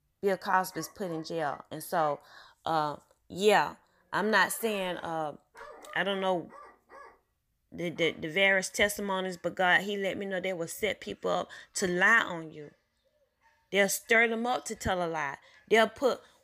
Bill Cosby's put in jail. And so, uh, yeah, I'm not saying, uh, I don't know the, the, the various testimonies, but God He let me know they will set people up to lie on you. They'll stir them up to tell a lie. They'll put